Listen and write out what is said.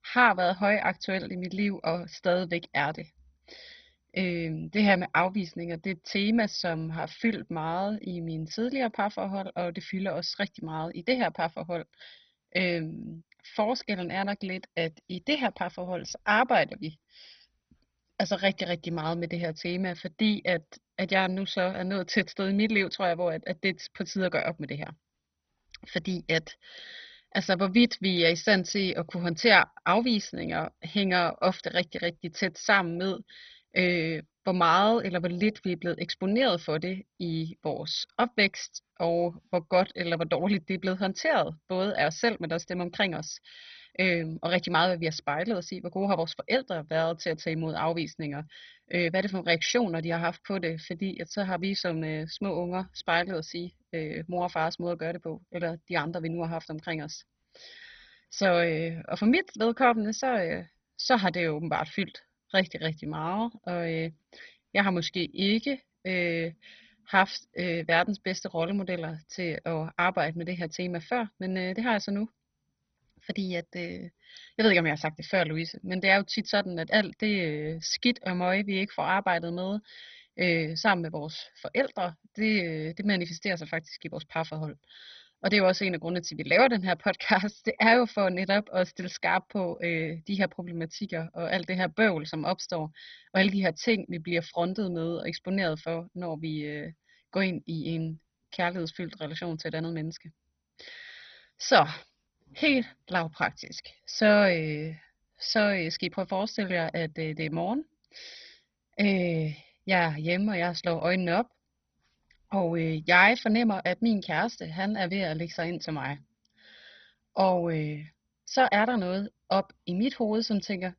har været højt aktuelt i mit liv, og stadigvæk er det. Øhm, det her med afvisninger, det er et tema, som har fyldt meget i mine tidligere parforhold, og det fylder også rigtig meget i det her parforhold. Øhm, forskellen er nok lidt, at i det her parforhold så arbejder vi altså rigtig, rigtig meget med det her tema, fordi at, at jeg nu så er nået til et sted i mit liv, tror jeg, hvor at, at det er på tide at gøre op med det her. Fordi at, altså hvorvidt vi er i stand til at kunne håndtere afvisninger, hænger ofte rigtig, rigtig tæt sammen med, øh, hvor meget eller hvor lidt vi er blevet eksponeret for det i vores opvækst, og hvor godt eller hvor dårligt det er blevet håndteret, både af os selv, men også dem omkring os. Øh, og rigtig meget, hvad vi har spejlet og i. Hvor gode har vores forældre været til at tage imod afvisninger? Øh, hvad er det for nogle reaktioner, de har haft på det? Fordi at så har vi som øh, små unger spejlet og i, Øh, mor og fars måde at gøre det på, eller de andre, vi nu har haft omkring os. Så øh, og for mit vedkommende, så, øh, så har det jo åbenbart fyldt rigtig, rigtig meget, og øh, jeg har måske ikke øh, haft øh, verdens bedste rollemodeller til at arbejde med det her tema før, men øh, det har jeg så nu. Fordi at, øh, jeg ved ikke, om jeg har sagt det før, Louise, men det er jo tit sådan, at alt det øh, skidt og møje, vi ikke får arbejdet med, Øh, sammen med vores forældre, det, det manifesterer sig faktisk i vores parforhold. Og det er jo også en af grundene til, at vi laver den her podcast. Det er jo for netop at stille skarp på øh, de her problematikker og alt det her bøvl, som opstår, og alle de her ting, vi bliver frontet med og eksponeret for, når vi øh, går ind i en kærlighedsfyldt relation til et andet menneske. Så, helt lavpraktisk. Så, øh, så øh, skal I prøve at forestille jer, at øh, det er morgen. Øh, jeg er hjemme, og jeg slår øjnene op, og øh, jeg fornemmer, at min kæreste, han er ved at lægge sig ind til mig. Og øh, så er der noget op i mit hoved, som tænker,